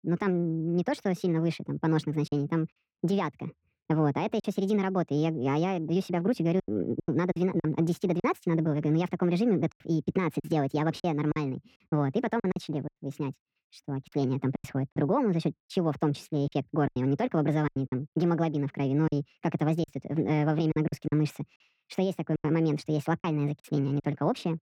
но там не то, что сильно выше там, по ножных значений, там девятка. Вот. А это еще середина работы. И я, а я бью себя в грудь и говорю, ну, надо 12, там, от 10 до 12 надо было. Я говорю, ну, я в таком режиме готов и 15 сделать. Я вообще нормальный. Вот. И потом мы начали вот выяснять, что окисление там происходит по-другому за счет чего в том числе эффект горный, он не только в образовании там, гемоглобина в крови, но и как это воздействует в, э, во время нагрузки на мышцы, что есть такой момент, что есть локальное закисление, а не только общее.